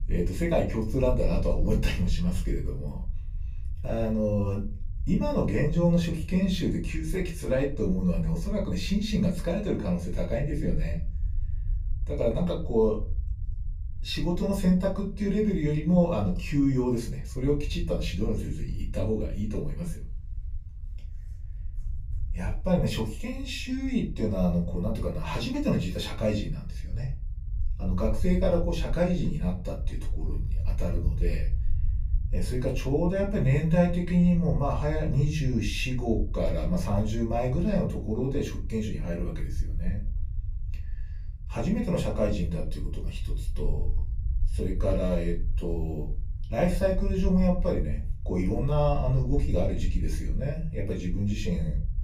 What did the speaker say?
えっと世界共通なんだなとは思ったりもしますけれども。あの、今の現状の初期研修で急世紀辛いって思うのはね、おそらくね、心身が疲れてる可能性高いんですよね。だからなんかこう、仕事の選択っていうレベルよりも、あの、休養ですね。それをきちっと指導の先生に行った方がいいと思いますよ。やっぱりね、初期研修医っていうのは、あの、こう、なんとかな、初めての実は社会人なんですよね。あの、学生からこう、社会人になったっていうところに当たるので、それからちょうどやっぱり年代的にも、まあ、はや、24、号から、まあ、30前ぐらいのところで初期研修に入るわけですよね。初めての社会人だっていうことが一つと、それから、えっと、ライフサイクル上もやっぱりね、こう、いろんな、あの、動きがある時期ですよね。やっぱり自分自身、